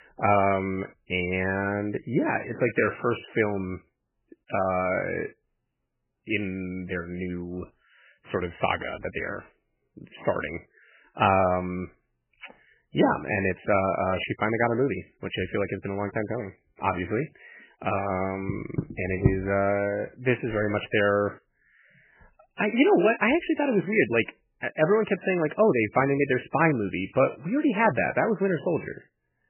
and yeah, it's like their first film uh, in their new sort of saga that they're starting. Um, yeah, and it's uh, uh she finally got her movie, which I feel like has been a long time coming, obviously. Um and it is uh this is very much their I you know what? I actually thought it was weird. Like everyone kept saying like, "Oh, they finally made their spy movie." But we already had that. That was Winter Soldier.